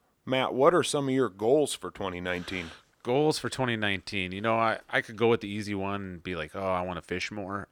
Matt, what are some of your goals for 2019? Goals for 2019, you know, I, I could go with the easy one and be like, Oh, I want to fish more.